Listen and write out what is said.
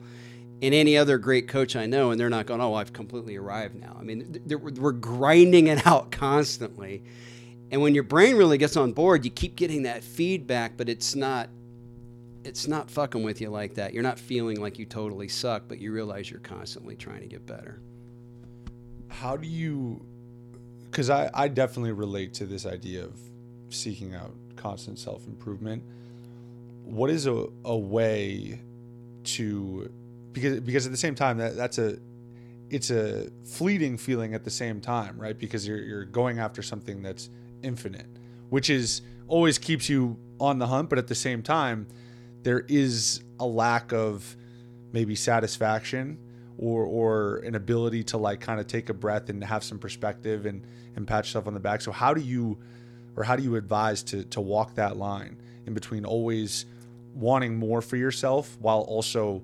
and any other great coach i know and they're not going oh well, i've completely arrived now i mean we're grinding it out constantly and when your brain really gets on board you keep getting that feedback but it's not it's not fucking with you like that you're not feeling like you totally suck but you realize you're constantly trying to get better how do you because I, I definitely relate to this idea of seeking out constant self-improvement what is a, a way to because, because at the same time that, that's a it's a fleeting feeling at the same time, right? because you're you're going after something that's infinite, which is always keeps you on the hunt, but at the same time, there is a lack of maybe satisfaction or or an ability to like kind of take a breath and have some perspective and and patch stuff on the back. So how do you or how do you advise to to walk that line in between always wanting more for yourself while also,